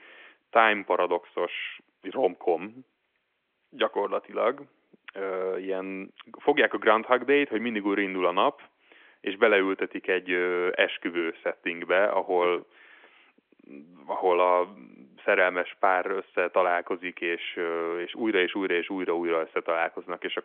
time paradoxos romkom. Gyakorlatilag Ö, ilyen, fogják a Groundhog Day-t, hogy mindig úgy indul a nap, és beleültetik egy esküvő settingbe, ahol mm-hmm ahol a szerelmes pár össze találkozik, és, és újra és újra és újra újra találkoznak, és